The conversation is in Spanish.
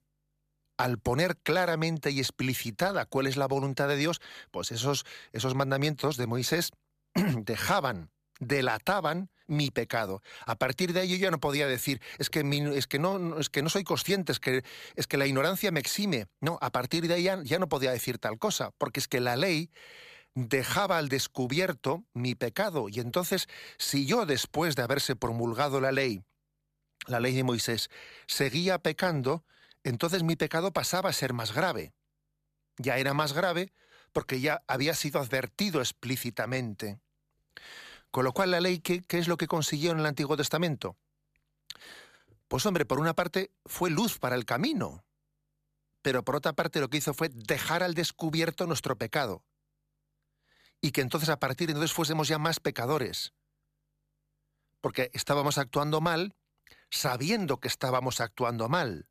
al poner claramente y explicitada cuál es la voluntad de Dios, pues esos, esos mandamientos de Moisés dejaban, delataban mi pecado. A partir de ahí yo ya no podía decir, es que, mi, es que, no, es que no soy consciente, es que, es que la ignorancia me exime. No, a partir de ahí ya, ya no podía decir tal cosa, porque es que la ley dejaba al descubierto mi pecado, y entonces si yo, después de haberse promulgado la ley, la ley de Moisés, seguía pecando, entonces mi pecado pasaba a ser más grave. Ya era más grave porque ya había sido advertido explícitamente. Con lo cual, la ley, ¿qué, qué es lo que consiguió en el Antiguo Testamento? Pues hombre, por una parte fue luz para el camino, pero por otra parte lo que hizo fue dejar al descubierto nuestro pecado. Y que entonces a partir de entonces fuésemos ya más pecadores. Porque estábamos actuando mal sabiendo que estábamos actuando mal.